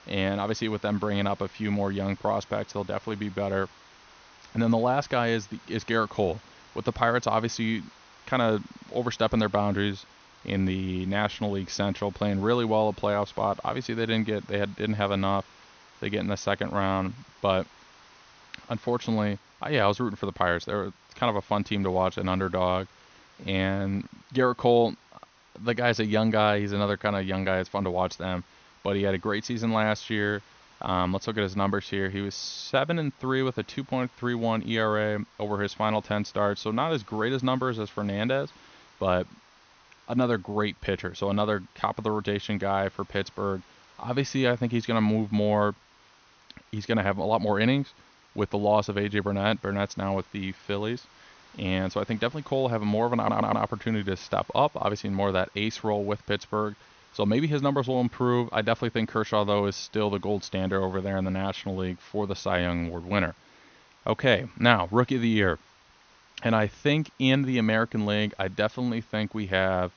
And obviously, with them bringing up a few more young prospects, they'll definitely be better. And then the last guy is the, is Garrett Cole with the Pirates. Obviously, kind of overstepping their boundaries in the National League Central, playing really well a playoff spot. Obviously, they didn't get they had, didn't have enough. to get in the second round, but unfortunately, uh, yeah, I was rooting for the Pirates. They're kind of a fun team to watch, an underdog. And Garrett Cole, the guy's a young guy. He's another kind of young guy. It's fun to watch them. But he had a great season last year. Um, let's look at his numbers here. He was seven and three with a two point three one ERA over his final ten starts. So not as great as numbers as Fernandez, but another great pitcher. So another top of the rotation guy for Pittsburgh. Obviously, I think he's going to move more. He's going to have a lot more innings with the loss of AJ Burnett. Burnett's now with the Phillies, and so I think definitely Cole will have more of an opportunity to step up. Obviously, in more of that ace role with Pittsburgh. So maybe his numbers will improve. I definitely think Kershaw, though, is still the gold standard over there in the National League for the Cy Young Award winner. Okay, now Rookie of the Year, and I think in the American League, I definitely think we have